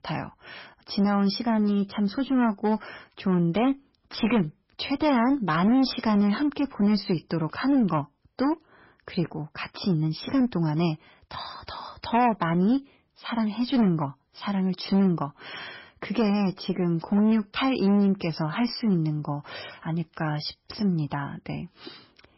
지나온 시간이 참 소중하고 좋은데, 지금, 최대한 많은 시간을 함께 보낼 수 있도록 하는 것도, 그리고 같이 있는 시간 동안에 더, 더, 더 많이 사랑해주는 거, 사랑을 주는 거. 그게 지금 0682님께서 할수 있는 거 아닐까 싶습니다. 네.